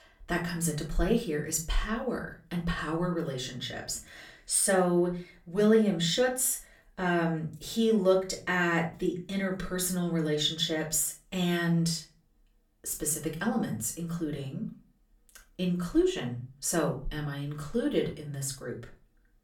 that comes into play here is power and power relationships so william schutz um, he looked at the interpersonal relationships and specific elements including inclusion so, am I included in this group?